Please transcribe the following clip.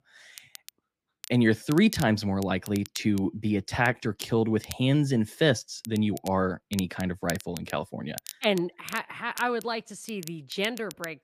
and you're three times more likely to be attacked or killed with hands and fists than you are any kind of rifle in California. And ha- ha- I would like to see the gender